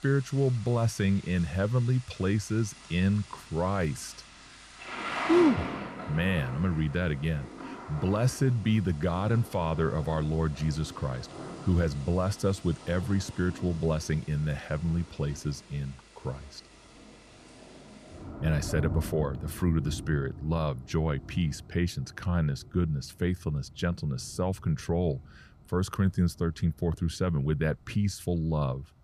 blessing in heavenly places in christ Woo. Man, I'm going to read that again. Blessed be the God and Father of our Lord Jesus Christ, who has blessed us with every spiritual blessing in the heavenly places in Christ. And I said it before, the fruit of the spirit, love, joy, peace, patience, kindness, goodness, faithfulness, gentleness, self-control, 1 Corinthians 13:4 through 7, with that peaceful love,